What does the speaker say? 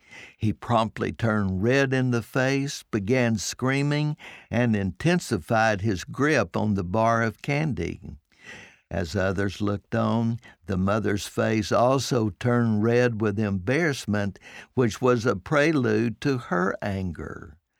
He promptly turned red in the face, began screaming, and intensified his grip on the bar of candy. As others looked on, the mother's face also turned red with embarrassment, which was a prelude to her anger.